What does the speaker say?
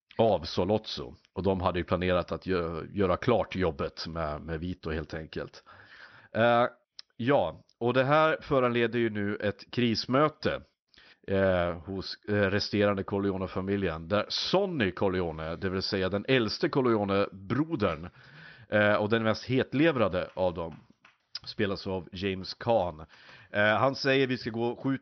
av Zolotso, och de hade ju planerat att gö- göra klart jobbet med, med Vito helt enkelt. Uh, ja, och det här föranleder ju nu ett krismöte uh, hos uh, resterande Corleone-familjen, där Sonny Corleone, det vill säga den äldste Corleone-brodern, uh, och den mest hetlevrade av dem, spelas av James Kahn. Han säger att vi ska gå och